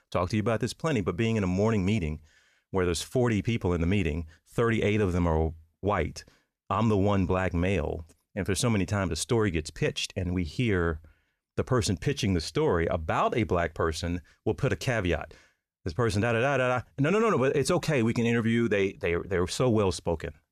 talk to you about this plenty, but being in a morning meeting where there's 40 people in the meeting, 38 of them are white, I'm the one black male and there's so many times, a story gets pitched, and we hear the person pitching the story about a black person will put a caveat. This person, da da da da. No, no, no, no. But it's okay. We can interview. They, they, they're so well spoken.